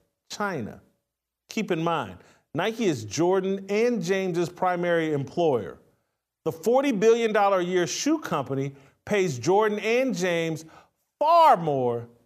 China. Keep in mind, Nike is Jordan and James's primary employer. The $40 billion a year shoe company pays Jordan and James far more